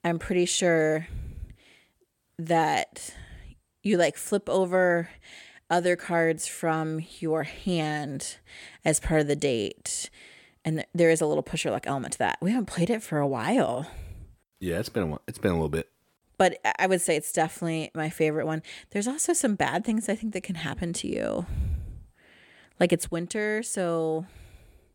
I'm pretty sure that you like flip over other cards from your hand as part of the date, and there is a little pusher luck element to that. We haven't played it for a while. Yeah, it's been a while. it's been a little bit. But I would say it's definitely my favorite one. There's also some bad things I think that can happen to you like it's winter so